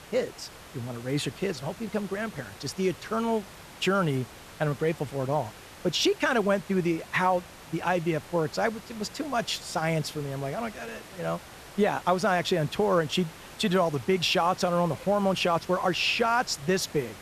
kids you want to raise your kids and hopefully become grandparents it's the eternal journey and I'm grateful for it all but she kind of went through the how. The IVF works. I was, it was too much science for me. I'm like, I don't get it. You know, yeah, I was not actually on tour, and she she did all the big shots on her own. The hormone shots where our shots this big,